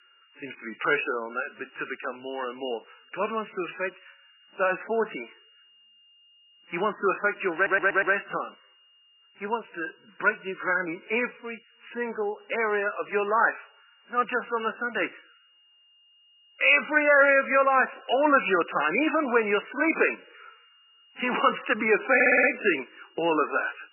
Seems to be pressure on that to become more and more. God wants to affect. Those 40, he wants to affect your rest time. He wants to break new ground in every single area of your life, not just on a Sunday. Every area of your life, all of your time, even when you're sleeping, he wants to be affecting all of that.